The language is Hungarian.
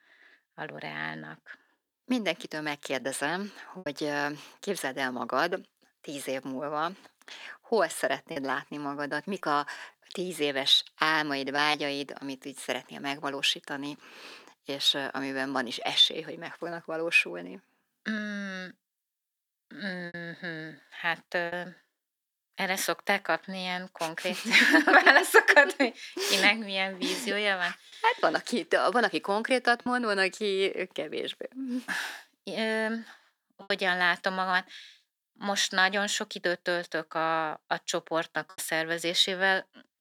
a L'Oreal-nak. Mindenkitől megkérdezem, hogy képzeld el magad tíz év múlva, hol szeretnéd látni magadat, mik a tíz éves álmaid, vágyaid, amit úgy szeretnél megvalósítani, és amiben van is esély, hogy meg fognak valósulni? Mm. Mm-hmm. Hát. Uh... Erre szokták kapni ilyen konkrét válaszokat, hogy kinek milyen víziója van? Hát van, aki, van, aki konkrétat mond, van, aki kevésbé. Ö, hogyan látom magam? Ah, most nagyon sok időt töltök a, a csoportnak a szervezésével.